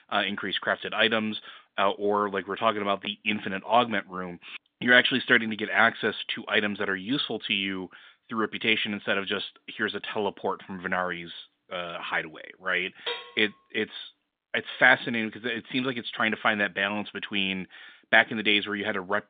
increase crafted items uh, or like we're talking about the infinite augment room you're actually starting to get access to items that are useful to you through reputation instead of just here's a teleport from venari's uh hideaway right it it's it's fascinating because it seems like it's trying to find that balance between back in the days where you had to rep